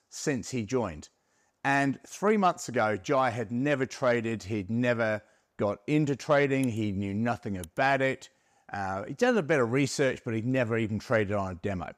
since he joined. And three months ago, Jai had never traded, he'd never got into trading, he knew nothing about it. Uh, he done a bit of research, but he'd never even traded on a demo.